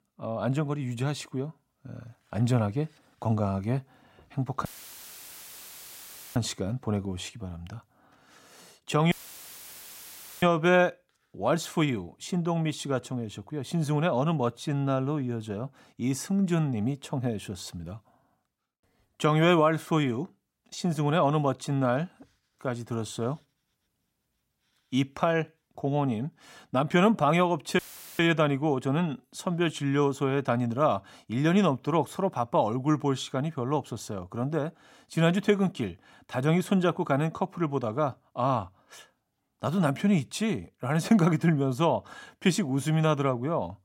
어, 아, 안전거리 유지하시고요. 아, 안전하게, 건강하게, 행복한 시간 보내고 오시기 바랍니다. 정엽의 'Words for You' 신동미 씨가 청해주셨고요. 신승훈의 어느 멋진 날로 이어져요. 이승준님이 청해주셨습니다. 정유의 왈소유 신승훈의 어느 멋진 날까지 들었어요. 2805님, 남편은 방역업체에 다니고 저는 선별진료소에 다니느라 1년이 넘도록 서로 바빠 얼굴 볼 시간이 별로 없었어요. 그런데 지난주 퇴근길, 다정히 손잡고 가는 커플을 보다가, 아, 나도 남편이 있지? 라는 생각이 들면서 피식 웃음이 나더라고요.